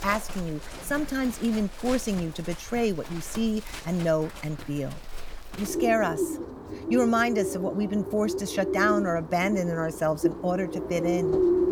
asking you, sometimes even forcing you to betray what you see and know and feel. You scare us. You remind us of what we've been forced to shut down or abandon in ourselves in order to fit in.